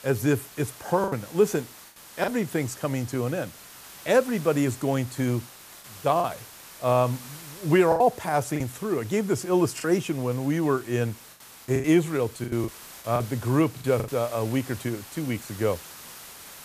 as if it's permanent. Listen, everything's coming to an end, everybody is going to die. Um, we are all passing through. I gave this illustration when we were in Israel to. Uh, the group just uh, a week or two two weeks ago,